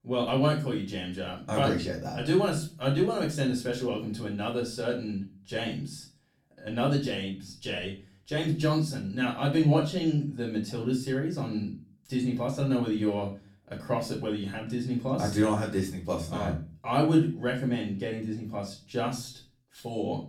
well i won't call you jam jar but i appreciate that i do want to i do want to extend a special welcome to another certain james another james j james johnson now i've been watching the matilda series on disney plus i don't know whether you're across it whether you have disney plus i do not have disney plus no uh, I would recommend getting Disney Plus just for